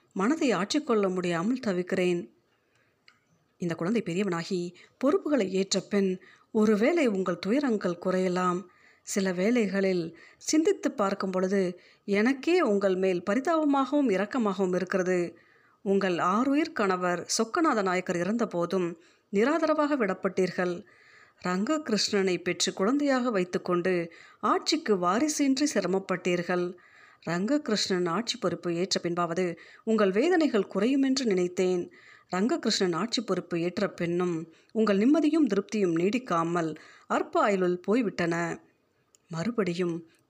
மனதை ஆற்றிக்கொள்ள முடியாமல் தவிக்கிறேன் இந்த குழந்தை பெரியவனாகி பொறுப்புகளை ஏற்ற பெண் ஒருவேளை உங்கள் துயரங்கள் குறையலாம் சில வேளைகளில் சிந்தித்துப் பார்க்கும் பொழுது எனக்கே உங்கள் மேல் பரிதாபமாகவும் இரக்கமாகவும் இருக்கிறது உங்கள் ஆறுயிர் கணவர் சொக்கநாத நாயக்கர் இறந்தபோதும் நிராதரவாக விடப்பட்டீர்கள் ரங்க கிருஷ்ணனை பெற்று குழந்தையாக வைத்துக்கொண்டு ஆட்சிக்கு வாரிசு இன்றி சிரமப்பட்டீர்கள் ரங்க கிருஷ்ணன் ஆட்சி பொறுப்பு ஏற்ற பின்பாவது உங்கள் வேதனைகள் குறையுமென்று நினைத்தேன் ரங்ககிருஷ்ணன் ஆட்சி பொறுப்பு ஏற்ற பின்னும் உங்கள் நிம்மதியும் திருப்தியும் நீடிக்காமல் அற்ப ஆயுலுள் போய்விட்டன மறுபடியும்